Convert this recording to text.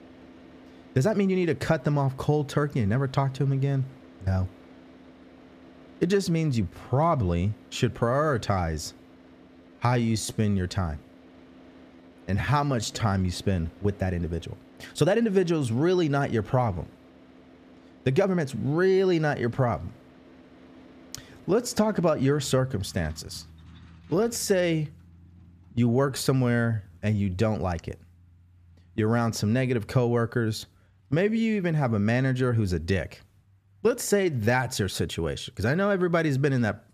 does that mean you need to cut them off cold turkey and never talk to them again? no. it just means you probably should prioritize how you spend your time and how much time you spend with that individual. so that individual is really not your problem. the government's really not your problem. let's talk about your circumstances. let's say you work somewhere and you don't like it. you're around some negative coworkers. Maybe you even have a manager who's a dick. Let's say that's your situation, because I know everybody's been in that